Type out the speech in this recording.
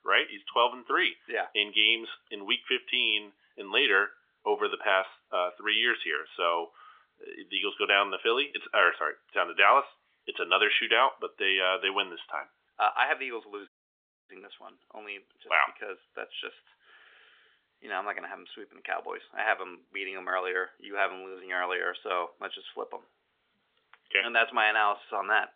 right? He's 12 and three yeah, in games in week 15 and later over the past uh, three years here. So uh, the Eagles go down to Philly. It's, or sorry, down to Dallas. It's another shootout, but they, uh, they win this time. Uh, I have the Eagles losing this one only just wow. because that's just, you know, I'm not going to have them sweeping the Cowboys. I have them beating them earlier. You have them losing earlier. So let's just flip them. Okay. And that's my analysis on that.